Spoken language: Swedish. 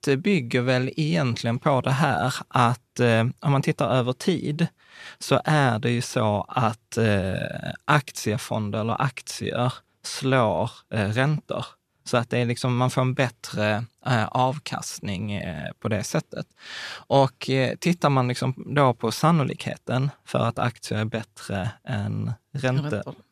bygger väl egentligen på det här att om man tittar över tid så är det ju så att eh, aktiefonder eller aktier slår eh, räntor. Så att det är liksom, man får en bättre eh, avkastning eh, på det sättet. Och eh, tittar man liksom då på sannolikheten för att aktier är bättre än